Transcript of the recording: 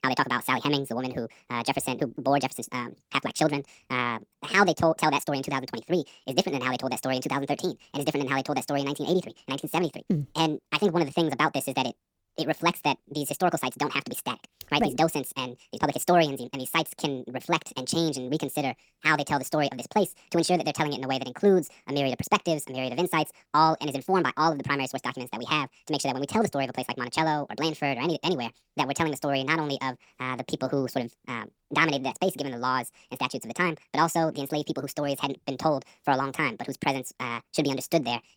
how they talk about sally hemings the woman who uh, jefferson who bore jefferson's um, half-black children uh, how they told tell that story in 2023 is different than how they told that story in 2013 and is different than how they told that story in 1983 and 1973 mm-hmm. and i think one of the things about this is that it it reflects that these historical sites don't have to be static right, right. these docents and these public historians and these sites can reflect and change and reconsider how they tell the story of this place to ensure that they're telling it in a way that includes a myriad of perspectives, a myriad of insights, all and is informed by all of the primary source documents that we have to make sure that when we tell the story of a place like Monticello or Blandford or any, anywhere that we're telling the story not only of uh, the people who sort of uh, dominated that space given the laws and statutes of the time, but also the enslaved people whose stories hadn't been told. For a long time, but whose presence uh, should be understood there.